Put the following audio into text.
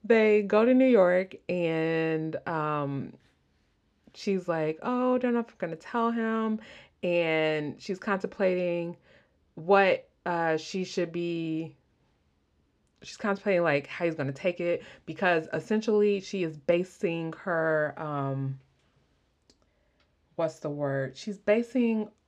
they go to new york and um she's like oh don't know if i'm gonna tell him and she's contemplating what uh she should be she's contemplating like how he's gonna take it because essentially she is basing her um what's the word she's basing